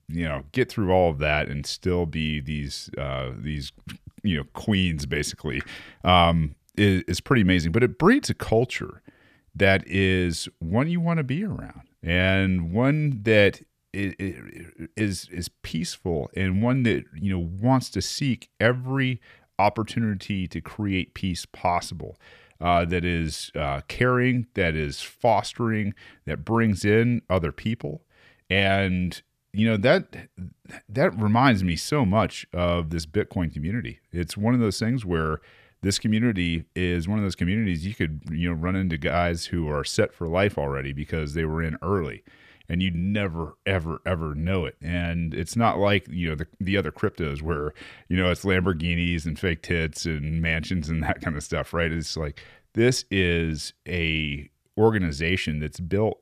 get through all of that and still be these uh these you know queens basically um is, is pretty amazing but it breeds a culture that is one you want to be around and one that is, is peaceful and one that you know wants to seek every opportunity to create peace possible uh, that is uh, caring that is fostering that brings in other people and you know that that reminds me so much of this bitcoin community it's one of those things where this community is one of those communities you could you know run into guys who are set for life already because they were in early and you'd never, ever, ever know it. And it's not like you know the, the other cryptos where you know it's Lamborghinis and fake tits and mansions and that kind of stuff, right? It's like this is a organization that's built